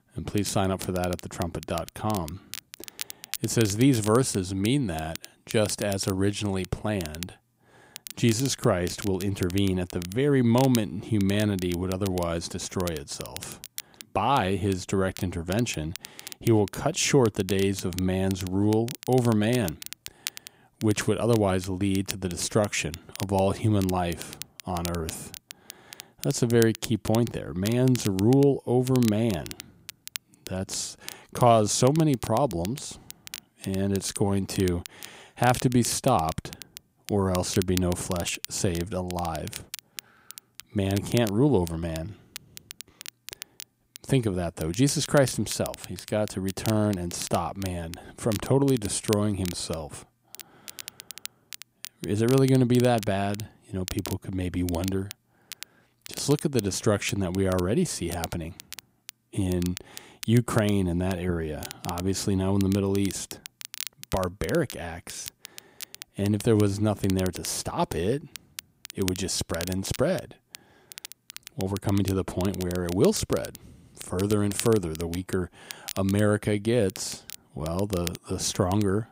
And please sign up for that at thetrumpet.com. It says These verses mean that, just as originally planned, Jesus Christ will intervene at the very moment humanity would otherwise destroy itself. By his direct intervention, he will cut short the days of man's rule over man, which would otherwise lead to the destruction of all human life on earth. That's a very key point there. Man's rule over man. That's caused so many problems, and it's going to have to be stopped. Or else there'd be no flesh saved alive. Man can't rule over man. Think of that though. Jesus Christ himself, he's got to return and stop man from totally destroying himself. Is it really going to be that bad? You know, people could maybe wonder. Just look at the destruction that we already see happening in Ukraine and that area. Obviously, now in the Middle East. Barbaric acts. And if there was nothing there to stop it, it would just spread and spread. Well, we're coming to the point where it will spread further and further. The weaker America gets, well, the, the stronger